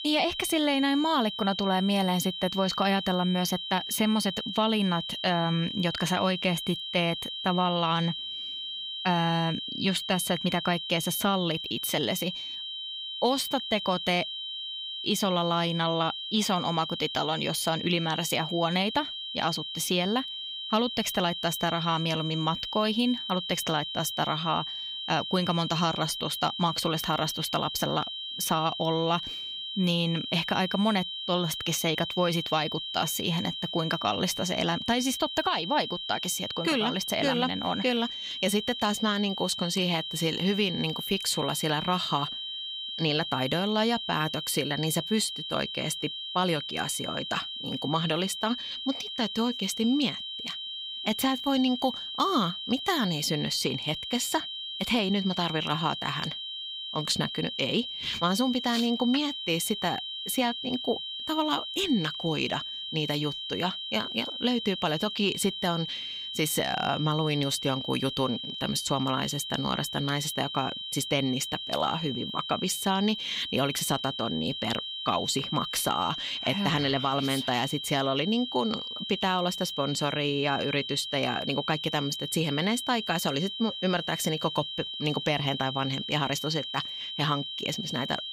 Niin ja ehkä sille ei näin maalikkuna tulee mieleen sitten, että voisiko ajatella myös, että semmoiset valinnat, jotka sä oikeasti teet tavallaan just tässä, että mitä kaikkea sä sallit itsellesi. Ostatteko te isolla lainalla ison omakotitalon, jossa on ylimääräisiä huoneita ja asutte siellä? Haluatteko te laittaa sitä rahaa mieluummin matkoihin? Haluatteko laittaa sitä rahaa, kuinka monta harrastusta, maksullista harrastusta lapsella saa olla? Niin ehkä aika monet tuollaisetkin seikat voisit vaikuttaa siihen, että kuinka kallista se elämä Tai siis totta kai vaikuttaakin siihen, että kuinka kyllä, kallista se eläminen kyllä, on. Kyllä. Ja sitten taas mä niin kuin uskon siihen, että sillä hyvin niin kuin fiksulla sillä rahaa niillä taidoilla ja päätöksillä, niin sä pystyt oikeasti paljonkin asioita niin kuin mahdollistaa, Mutta niitä täytyy oikeasti miettiä. Että sä et voi niinku, aa, mitään ei synny siinä hetkessä. Että hei, nyt mä tarvin rahaa tähän. Onko se näkynyt? Ei. Vaan sun pitää niinku miettiä sitä, sieltä niinku tavallaan ennakoida niitä juttuja. Ja, ja löytyy paljon. Toki sitten on, siis äh, mä luin just jonkun jutun tämmöisestä suomalaisesta nuoresta naisesta, joka siis tennistä pelaa hyvin vakavissaan. Niin, niin oliko se sata tonnia per, kausi maksaa, että ja hänelle valmentaja, sitten siellä oli, niin kun, pitää olla sitä sponsoria, yritystä ja niin kaikki tämmöistä, että siihen menee sitä aikaa. Se oli sitten ymmärtääkseni koko niin perheen tai vanhempien haristus että he hankkivat esimerkiksi näitä